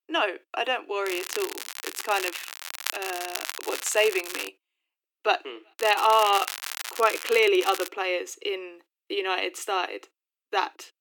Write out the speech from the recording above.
No, I don't worry at all. It's kind of uh, what's saving me. But hmm. there are quite clearly other players in the United side that